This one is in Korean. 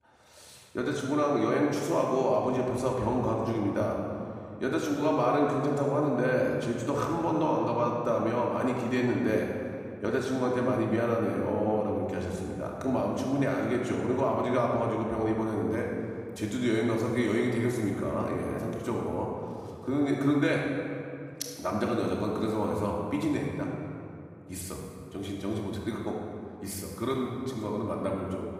여자친구랑 여행 취소하고 아버지 옆에서 병원 가는 중입니다. 여자친구가 말은 괜찮다고 하는데 제주도 한 번도 안 가봤다며 많이 기대했는데 여자친구한테 많이 미안하네요라고 이렇게 하셨습니다. 그 마음 충분히 알겠죠. 그리고 아버지가 아파가지고 병원 입원했는데 제주도 여행 가서 그게 여행이 되겠습니까? 예, 상식적으로. 그런데 남자건 여자건 그런 상황에서 삐진 애 있다. 있어. 정신 정신 못자리고 있어. 그런 친구하고는 만남을 좀